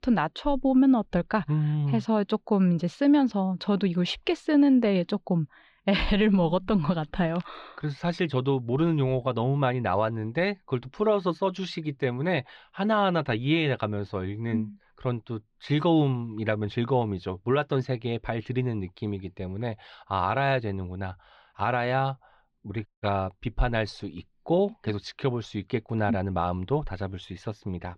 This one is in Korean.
낮춰 보면 어떨까 해서 음. 조금 이제 쓰면서 저도 이거 쉽게 쓰는데 조금 를 먹었던 것 같아요. 그래서 사실 저도 모르는 용어가 너무 많이 나왔는데 그걸 또 풀어서 써주시기 때문에 하나 하나 다 이해해가면서 읽는 음. 그런 또 즐거움이라면 즐거움이죠. 몰랐던 세계에 발 들이는 느낌이기 때문에 아, 알아야 되는구나, 알아야 우리가 비판할 수 있고 계속 지켜볼 수 있겠구나라는 음. 마음도 다잡을 수 있었습니다.